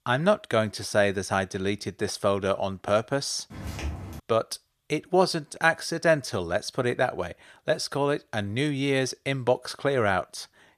i'm not going to say that i deleted this folder on purpose but it wasn't accidental let's put it that way let's call it a new year's inbox clear out